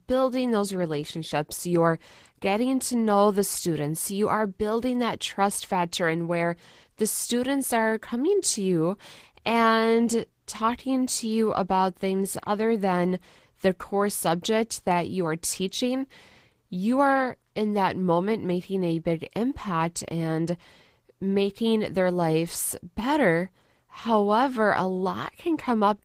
building those relationships, you're getting to know the students, you are building that trust factor and where the students are coming to you and talking to you about things other than the core subject that you are teaching, you are in that moment making a big impact and making their lives better however a lot can come up